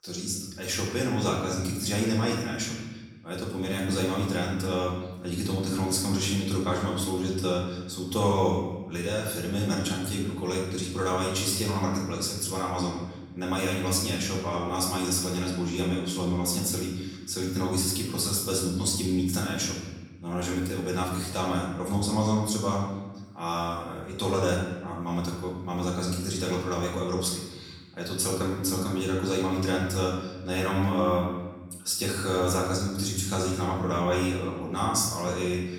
to říct, e-shopy nebo zákazníky, kteří ani nemají ten e-shop. Uh, je to poměrně jako zajímavý trend. Uh, a díky tomu technologickému řešení my to dokážeme obsloužit. Uh, jsou to lidé, firmy, merchanti, kdokoliv, kteří prodávají čistě jenom na marketplacech, třeba na Amazonu, nemají ani vlastní e-shop a u nás mají zaskladněné zboží a my obsluhujeme vlastně celý, celý ten logistický proces bez nutnosti mít ten e-shop. To znamená, že my ty objednávky chytáme rovnou z Amazonu třeba a i tohle jde. A máme, tako, máme zákazníky, kteří takhle prodávají jako evropsky. A je to celkem, celkem vidět jako zajímavý trend, nejenom z těch zákazníků, kteří přicházejí k nám a prodávají od nás, ale i